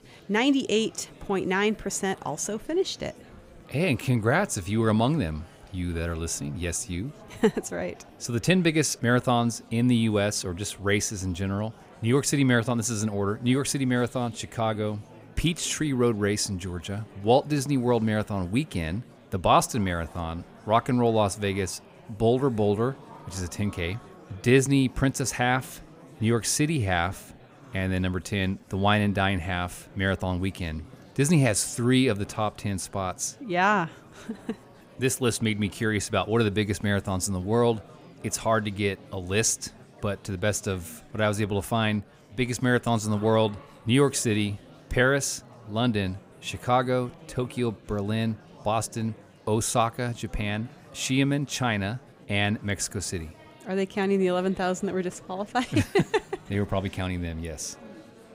98.9% also finished it. And congrats if you were among them, you that are listening. Yes, you. That's right. So, the 10 biggest marathons in the US or just races in general New York City Marathon, this is an order, New York City Marathon, Chicago, Peachtree Road Race in Georgia, Walt Disney World Marathon Weekend, the Boston Marathon, Rock and Roll Las Vegas, Boulder Boulder, which is a 10K, Disney Princess Half new york city half and then number 10 the wine and dine half marathon weekend disney has three of the top 10 spots yeah this list made me curious about what are the biggest marathons in the world it's hard to get a list but to the best of what i was able to find biggest marathons in the world new york city paris london chicago tokyo berlin boston osaka japan xi'an china and mexico city are they counting the 11,000 that were disqualified? they were probably counting them, yes. Hmm.